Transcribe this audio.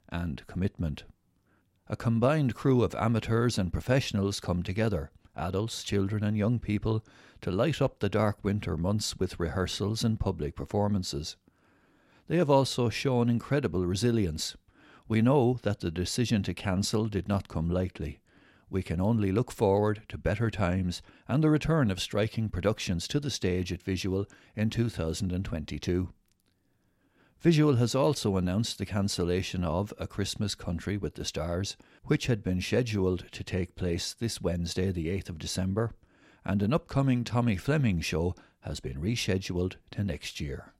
and commitment. A combined crew of amateurs and professionals come together—adults, children, and young people—to light up the dark winter months with rehearsals and public performances. They have also shown incredible resilience. We know that the decision to cancel did not come lightly. We can only look forward to better times and the return of striking productions to the stage at Visual in 2022. Visual has also announced the cancellation of A Christmas Country with the Stars, which had been scheduled to take place this Wednesday, the 8th of December, and an upcoming Tommy Fleming show has been rescheduled to next year.